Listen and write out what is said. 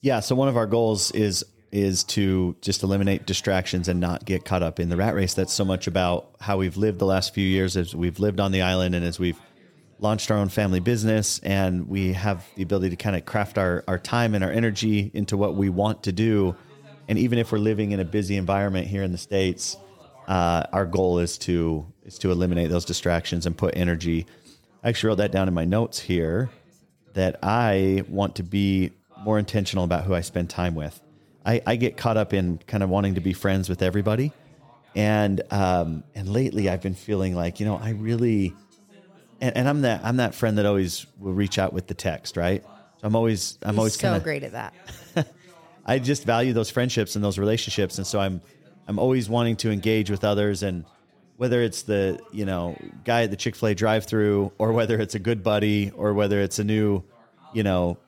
yeah so one of our goals is is to just eliminate distractions and not get caught up in the rat race that's so much about how we've lived the last few years as we've lived on the island and as we've launched our own family business and we have the ability to kind of craft our, our time and our energy into what we want to do and even if we're living in a busy environment here in the states uh, our goal is to is to eliminate those distractions and put energy. I actually wrote that down in my notes here that I want to be more intentional about who I spend time with. I, I get caught up in kind of wanting to be friends with everybody. And um and lately I've been feeling like, you know, I really and, and I'm that I'm that friend that always will reach out with the text, right? So I'm always I'm He's always so kinda, great at that. I just value those friendships and those relationships. And so I'm I'm always wanting to engage with others and whether it's the, you know, guy at the Chick-fil-A drive-through or whether it's a good buddy or whether it's a new, you know,